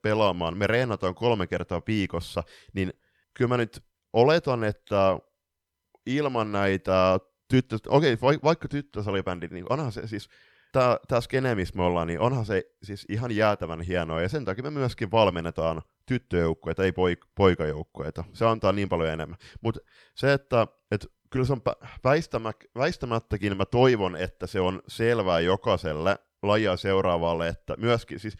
pelaamaan, me reennataan kolme kertaa viikossa, niin kyllä mä nyt oletan, että ilman näitä tyttö... Okei, vaikka bändi, niin onhan se siis... tässä skene, ollaan, niin onhan se siis ihan jäätävän hienoa. Ja sen takia me myöskin valmennetaan tyttöjoukkoja, ei poikajoukkoja. Se antaa niin paljon enemmän. Mutta se, että et kyllä se on pä- väistämättäkin, niin mä toivon, että se on selvää jokaiselle lajia seuraavalle, että myöskin... Siis